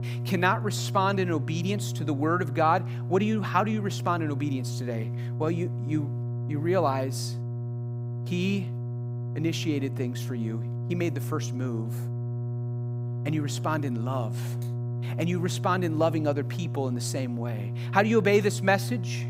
cannot respond in obedience to the word of god what do you, how do you respond in obedience today well you, you, you realize he initiated things for you he made the first move. And you respond in love. And you respond in loving other people in the same way. How do you obey this message?